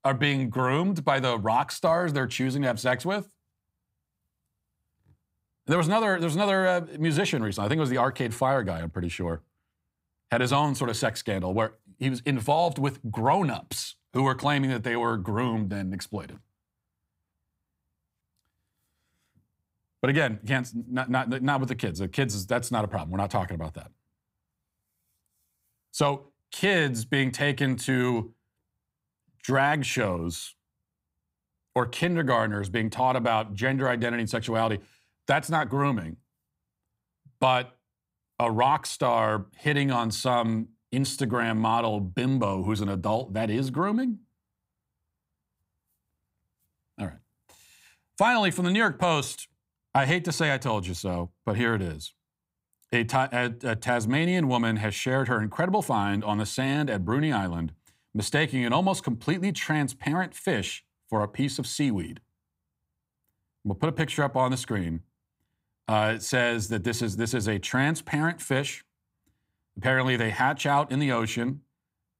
are being groomed by the rock stars they're choosing to have sex with there was another, there was another uh, musician recently i think it was the arcade fire guy i'm pretty sure had his own sort of sex scandal where he was involved with grown-ups who were claiming that they were groomed and exploited but again you can't, not, not, not with the kids the kids that's not a problem we're not talking about that so kids being taken to drag shows or kindergartners being taught about gender identity and sexuality that's not grooming, but a rock star hitting on some Instagram model bimbo, who's an adult, that is grooming? All right. Finally, from the New York Post, I hate to say I told you so, but here it is: A, ta- a-, a Tasmanian woman has shared her incredible find on the sand at Bruny Island, mistaking an almost completely transparent fish for a piece of seaweed. We'll put a picture up on the screen. Uh, It says that this is this is a transparent fish. Apparently, they hatch out in the ocean,